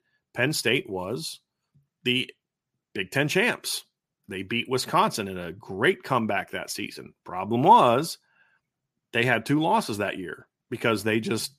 Penn State was the Big Ten champs. They beat Wisconsin in a great comeback that season. Problem was. They had two losses that year because they just